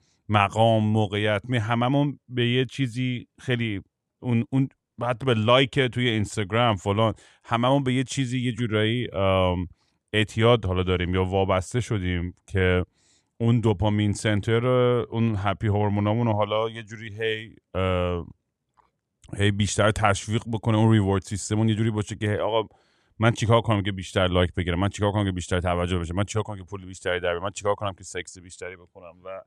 مقام موقعیت می هممون به یه چیزی خیلی اون, اون،, حتی به لایک توی اینستاگرام فلان هممون به یه چیزی یه جورایی اعتیاد حالا داریم یا وابسته شدیم که اون دوپامین سنتر اون هپی هورمونامون حالا یه جوری هی هی بیشتر تشویق بکنه اون ریوارد سیستم اون یه جوری باشه که آقا من چیکار کنم که بیشتر لایک بگیرم من چیکار کنم که بیشتر توجه بشه من چیکار کنم که پول بیشتری در من چیکار کنم که سکس بیشتری بکنم و